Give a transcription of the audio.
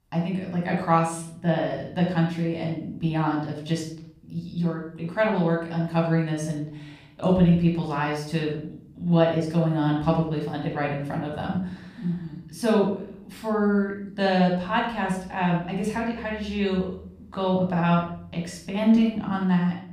I think like across the the country and beyond of just your incredible work uncovering this and. Opening people's eyes to what is going on publicly funded right in front of them. Mm-hmm. So, for the podcast, um, I guess, how, do, how did you go about expanding on that